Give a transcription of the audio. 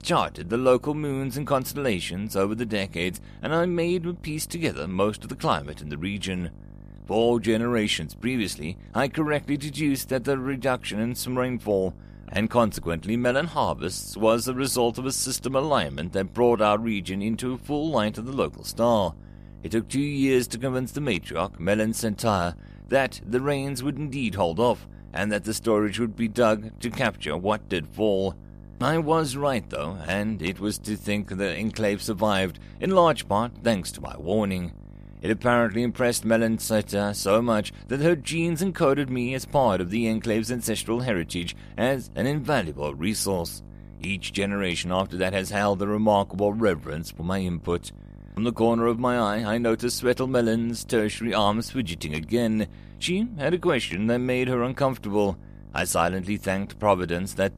charted the local moons and constellations over the decades, and I made with piece together most of the climate in the region. Four generations previously, I correctly deduced that the reduction in some rainfall, and consequently melon harvests, was the result of a system alignment that brought our region into full light of the local star. It took two years to convince the matriarch, Melon Sentire, that the rains would indeed hold off, and that the storage would be dug to capture what did fall. I was right, though, and it was to think the enclave survived, in large part thanks to my warning. It apparently impressed Melanctha so much that her genes encoded me as part of the enclave's ancestral heritage as an invaluable resource. Each generation after that has held a remarkable reverence for my input. From the corner of my eye, I noticed Sweattle Melan's tertiary arms fidgeting again. She had a question that made her uncomfortable. I silently thanked Providence that